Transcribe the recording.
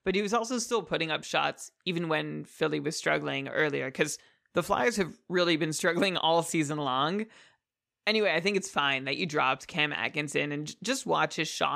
but he was also still putting up shots even when Philly was struggling earlier, because the Flyers have really been struggling all season long. Anyway, I think it's fine that you dropped Cam Atkinson and just watch his